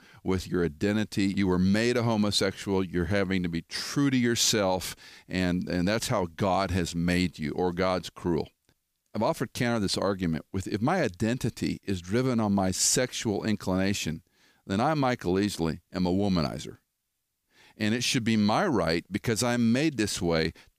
with your identity. You were made a homosexual. You're having to be true to yourself. And, and that's how God has made you, or God's cruel. I've offered counter this argument with if my identity is driven on my sexual inclination, then I, Michael Easley, am a womanizer. And it should be my right, because I'm made this way,